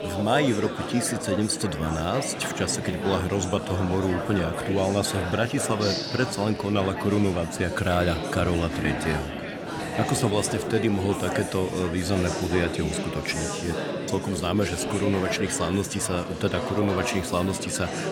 V maji v roku 1712, v čase, keď bola hrozba toho moru úplne aktuálna, sa v Bratislave predsa len konala korunovacia kráľa Karola III. Ako sa vlastne vtedy mohlo takéto významné podujatie uskutočniť? celkom známe, že z korunovačných slávností sa, teda sa